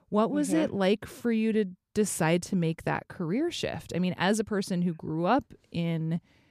What was mm-hmm. it like for you to decide to make that career shift? I mean, as a person who grew up in.